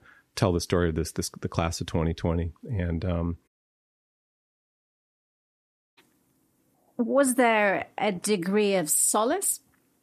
tell the story of this, this, the class of 2020. And um, Was there a degree of solace